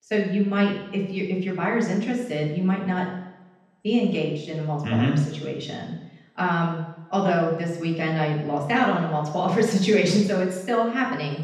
So you might, if you if your buyer's interested, you might not be engaged in a multiple mm-hmm. offer situation. Um, although this weekend I lost out on a multiple offer situation. So it's still happening.